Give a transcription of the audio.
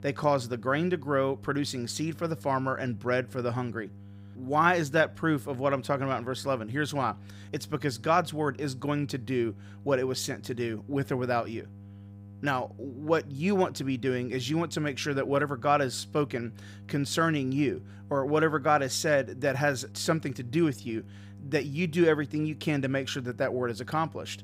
they cause the grain to grow producing seed for the farmer and bread for the hungry why is that proof of what i'm talking about in verse 11 here's why it's because god's word is going to do what it was sent to do with or without you now, what you want to be doing is you want to make sure that whatever God has spoken concerning you, or whatever God has said that has something to do with you. That you do everything you can to make sure that that word is accomplished,